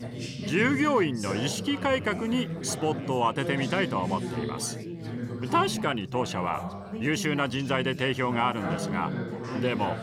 従業員の意識改革にスポットを当ててみたいと思っています確かに当社は優秀な人材で定評があるんですがでも